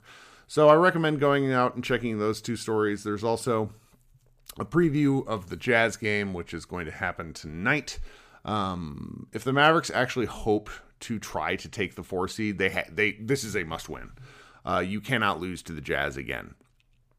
So I recommend going out and checking those two stories. There's also a preview of the Jazz game, which is going to happen tonight. Um, if the Mavericks actually hope. To try to take the four seed, they ha- they this is a must win. Uh, you cannot lose to the Jazz again.